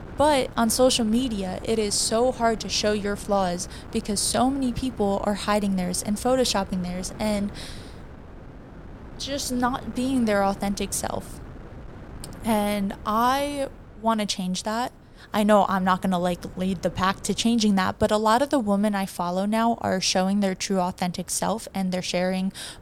But on social media, it is so hard to show your flaws because so many people are hiding theirs and photoshopping theirs and just not being their authentic self. And I want to change that. I know I'm not going to like lead the pack to changing that, but a lot of the women I follow now are showing their true authentic self and they're sharing